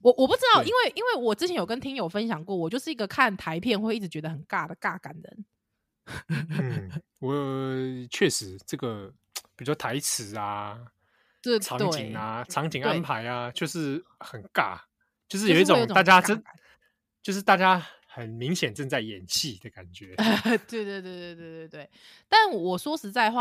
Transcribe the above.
我我不知道，因为因为我之前有跟听友分享过，我就是一个看台片会一直觉得很尬的尬感的人。嗯、我、呃、确实这个，比如说台词啊，这场景啊，场景安排啊，就是很尬，就是有一种大家真，就是、就是、大家很明显正在演戏的感觉。呃、对,对,对对对对对对对。但我说实在